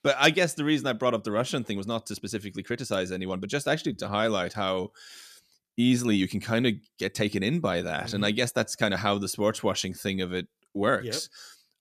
But I guess the reason I brought up the Russian thing was not to specifically criticize anyone, but just actually to highlight how easily you can kind of get taken in by that. Mm-hmm. And I guess that's kind of how the sports washing thing of it works. Yep.